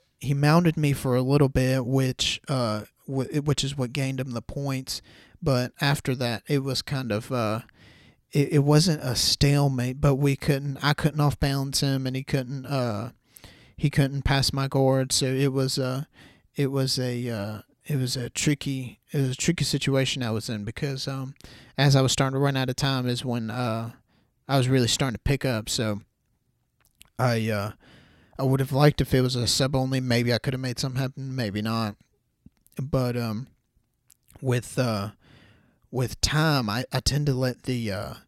he mounted me for a little bit, which, uh, w- which is what gained him the points. But after that, it was kind of, uh, it, it wasn't a stalemate, but we couldn't, I couldn't off balance him and he couldn't, uh, he couldn't pass my guard. So it was, uh, it was a, uh, it was a tricky, it was a tricky situation I was in because, um, as I was starting to run out of time, is when uh, I was really starting to pick up. So, I uh, I would have liked if it was a sub only. Maybe I could have made some happen. Maybe not. But um, with uh, with time, I, I tend to let the